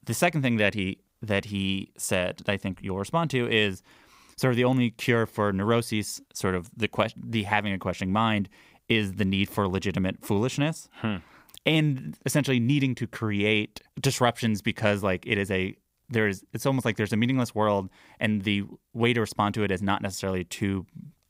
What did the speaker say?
the second thing that he that he said that I think you'll respond to is sort of the only cure for neuroses sort of the question the having a questioning mind is the need for legitimate foolishness. Hmm. And essentially, needing to create disruptions because, like, it is a there is it's almost like there's a meaningless world, and the way to respond to it is not necessarily to